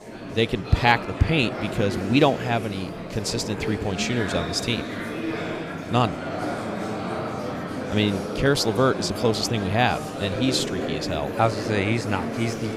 they can pack the paint because we don't have any consistent three point shooters on this team none I mean, Karis LeVert is the closest thing we have, and he's streaky as hell. I was going to say, he's not. He's the